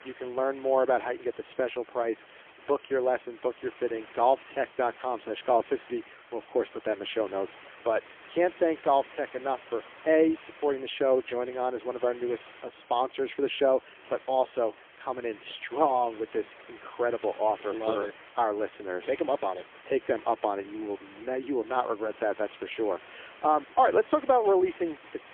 You can learn more about how you can get the special price. Book your lesson, book your fitting, golftech.com slash golficity. We'll of course put that in the show notes. But can't thank Golftech enough for a supporting the show, joining on as one of our newest uh, sponsors for the show, but also coming in strong with this incredible offer I love for it. Our listeners, take them up on it. Take them up on it. You will, n- you will not regret that. That's for sure. Um, all right, let's talk about releasing the,